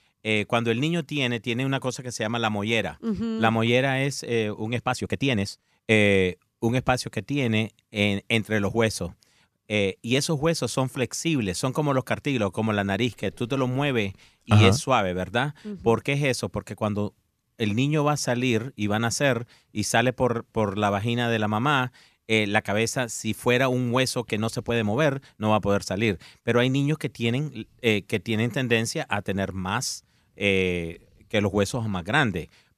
Eh, cuando el niño tiene, tiene una cosa que se llama la mollera. Uh-huh. La mollera es eh, un espacio que tienes, eh, un espacio que tiene en, entre los huesos. Eh, y esos huesos son flexibles, son como los cartílagos, como la nariz, que tú te lo mueves y Ajá. es suave, ¿verdad? Uh-huh. ¿Por qué es eso? Porque cuando el niño va a salir y va a nacer y sale por, por la vagina de la mamá, eh, la cabeza, si fuera un hueso que no se puede mover, no va a poder salir. Pero hay niños que tienen, eh, que tienen tendencia a tener más eh, que los huesos más grandes,